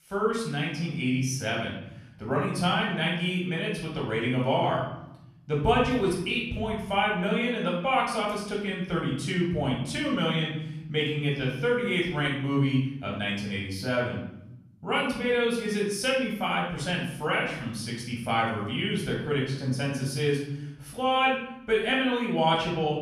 The running time, 98 minutes with the rating of R. The budget was 8.5 million and the box office took in 32.2 million, making it the 38th ranked movie of 1987 rotten tomatoes gives it 75% fresh from 65 reviews. their critics' consensus is, "flawed but eminently watchable.